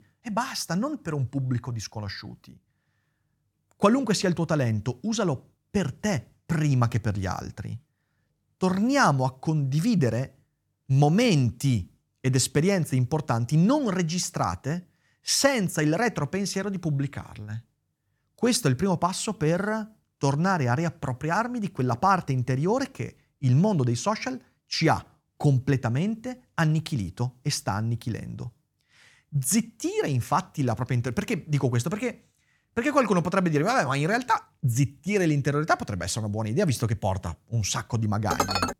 e basta, non per un pubblico di sconosciuti. Qualunque sia il tuo talento, usalo per te prima che per gli altri. Torniamo a condividere momenti ed esperienze importanti non registrate, senza il retropensiero di pubblicarle. Questo è il primo passo per tornare a riappropriarmi di quella parte interiore che il mondo dei social ci ha completamente annichilito e sta annichilendo. Zittire infatti la propria interiorità. Perché dico questo? Perché, perché qualcuno potrebbe dire: vabbè, ma in realtà zittire l'interiorità potrebbe essere una buona idea visto che porta un sacco di magagne.